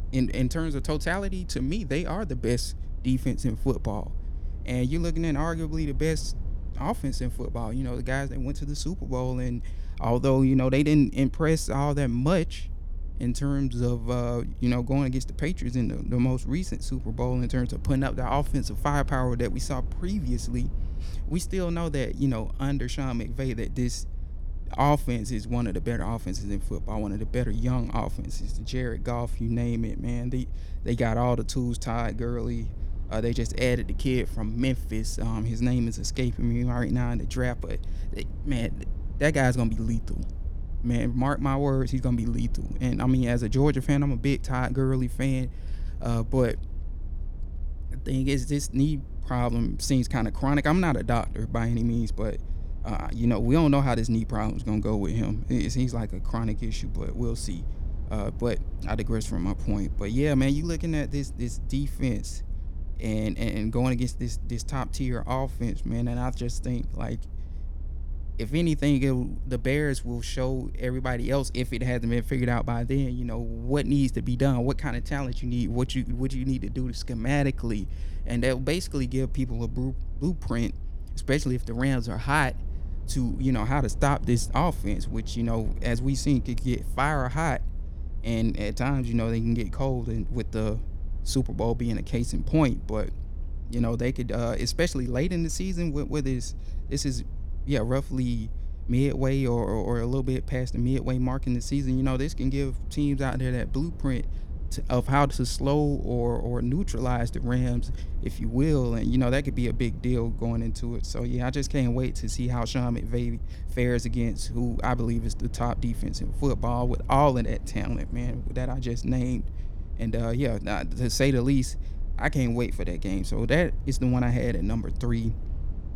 in, in terms of totality, to me, they are the best defense in football. And you're looking at arguably the best offense in football. You know, the guys that went to the Super Bowl, and although, you know, they didn't impress all that much. In terms of uh, you know going against the Patriots in the, the most recent Super Bowl, in terms of putting up the offensive firepower that we saw previously, we still know that you know under Sean McVay that this offense is one of the better offenses in football, one of the better young offenses. Jared Goff, you name it, man, they they got all the tools. Todd Gurley, uh, they just added the kid from Memphis. Um, his name is escaping me right now in the draft, but they, man, that guy's gonna be lethal man mark my words he's gonna be lethal and i mean as a georgia fan i'm a big Todd girly fan uh but the thing is this knee problem seems kind of chronic i'm not a doctor by any means but uh you know we don't know how this knee problem is gonna go with him it, it seems like a chronic issue but we'll see uh but i digress from my point but yeah man you looking at this this defense and and going against this this top tier offense man and i just think like if anything, it'll, the Bears will show everybody else if it hasn't been figured out by then. You know what needs to be done, what kind of talent you need, what you what you need to do schematically, and that will basically give people a blueprint, especially if the Rams are hot. To you know how to stop this offense, which you know as we've seen could get fire hot, and at times you know they can get cold, and with the Super Bowl being a case in point, but you know they could, uh, especially late in the season, with this this is. Yeah, roughly midway or, or a little bit past the midway mark in the season, you know, this can give teams out there that blueprint to, of how to slow or or neutralize the Rams, if you will, and you know that could be a big deal going into it. So yeah, I just can't wait to see how Sean McVay fares against who I believe is the top defense in football with all of that talent, man, that I just named. And uh yeah, not to say the least, I can't wait for that game. So that is the one I had at number three.